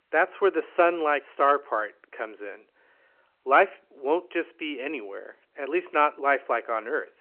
that's where the sun-like star part comes in life won't just be anywhere at least not lifelike on earth